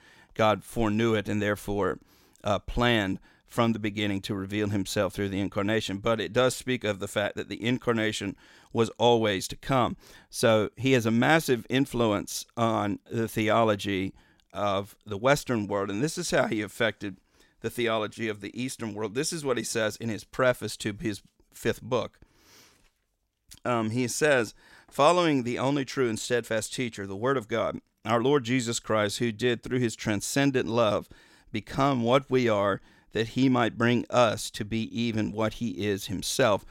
God foreknew it and therefore uh, planned from the beginning to reveal Himself through the incarnation. But it does speak of the fact that the incarnation was always to come. So He has a massive influence on the theology of the Western world. And this is how He affected. The theology of the eastern world this is what he says in his preface to his fifth book um, he says following the only true and steadfast teacher the word of god our lord jesus christ who did through his transcendent love become what we are that he might bring us to be even what he is himself